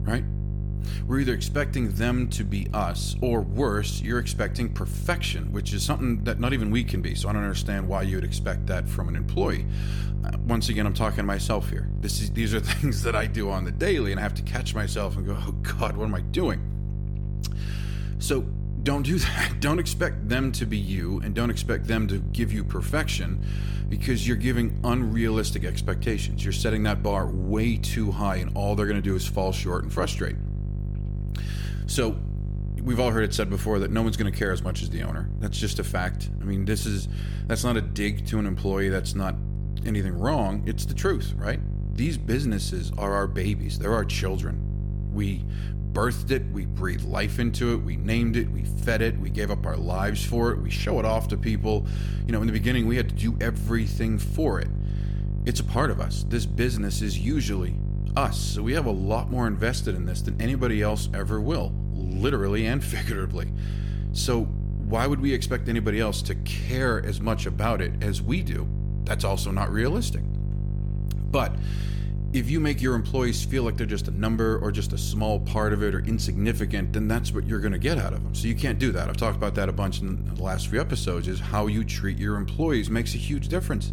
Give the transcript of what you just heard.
Right? We're either expecting them to be us or worse, you're expecting perfection, which is something that not even we can be. So I don't understand why you would expect that from an employee. Uh, once again, I'm talking to myself here. This is these are things that I do on the daily and I have to catch myself and go, "Oh god, what am I doing?" So don't do that. Don't expect them to be you and don't expect them to give you perfection because you're giving unrealistic expectations. You're setting that bar way too high and all they're going to do is fall short and frustrate. So, we've all heard it said before that no one's going to care as much as the owner. That's just a fact. I mean, this is, that's not a dig to an employee. That's not anything wrong. It's the truth, right? These businesses are our babies, they're our children. We birthed it, we breathed life into it, we named it, we fed it, we gave up our lives for it, we show it off to people. You know, in the beginning, we had to do everything for it. It's a part of us. This business is usually us. So we have a lot more invested in this than anybody else ever will, literally and figuratively. So why would we expect anybody else to care as much about it as we do? That's also not realistic. But. If you make your employees feel like they're just a number or just a small part of it or insignificant, then that's what you're going to get out of them. So you can't do that. I've talked about that a bunch in the last few episodes. Is how you treat your employees makes a huge difference.